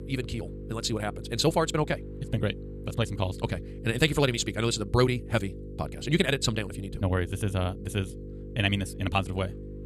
even keel and let's see what happens. And so far it's been okay. It's been great. Let's play some calls. Okay. And and thank you for letting me speak. I know this is a brody heavy podcast and you can edit some down if you need to. No worries. This is uh this is and I mean this in a positive way.